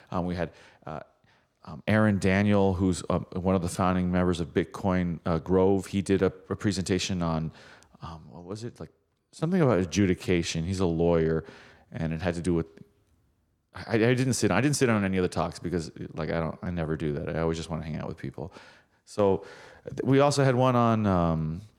Um, we had uh, um, Aaron Daniel, who's uh, one of the founding members of Bitcoin uh, Grove. He did a, a presentation on, um, was it like something about adjudication? He's a lawyer, and it had to do with I, I didn't sit on I didn't sit on any of the talks because like I don't I never do that. I always just want to hang out with people. So we also had one on um,